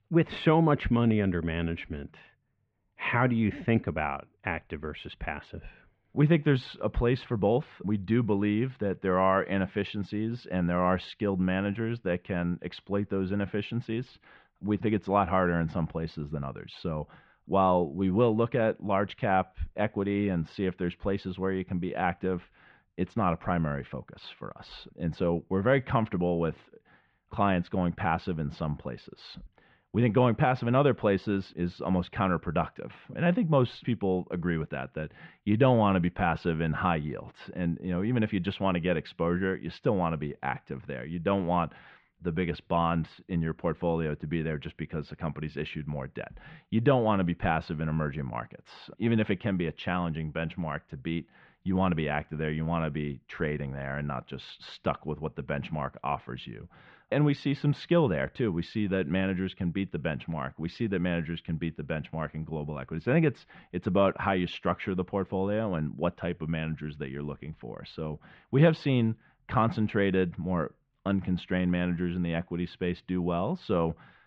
with so much money under management, how do you think about active versus passive? We think there's a place for both. We do believe that there are inefficiencies and there are skilled managers that can exploit those inefficiencies. We think it's a lot harder in some places than others. So while we will look at large cap equity and see if there's places where you can be active, it's not a primary focus for us. And so we're very comfortable with clients going passive in some places. We think going passive in other places is almost counterproductive, and I think most people agree with that that you don 't want to be passive in high yields and you know even if you just want to get exposure, you still want to be active there you don 't want the biggest bonds in your portfolio to be there just because the company 's issued more debt you don 't want to be passive in emerging markets, even if it can be a challenging benchmark to beat you want to be active there you want to be trading there and not just stuck with what the benchmark offers you and we see some skill there too we see that managers can beat the benchmark we see that managers can beat the benchmark in global equities i think it's it's about how you structure the portfolio and what type of managers that you're looking for so we have seen concentrated more unconstrained managers in the equity space do well so